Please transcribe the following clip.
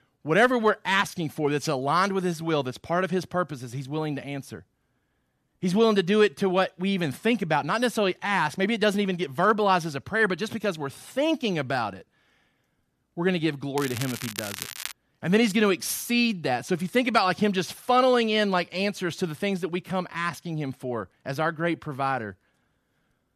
whatever we're asking for that's aligned with his will, that's part of his purposes, he's willing to answer. He's willing to do it to what we even think about, not necessarily ask. Maybe it doesn't even get verbalized as a prayer, but just because we're thinking about it, we're going to give glory to him if he does it. And then he's going to exceed that. So if you think about like him just funneling in like answers to the things that we come asking him for as our great provider,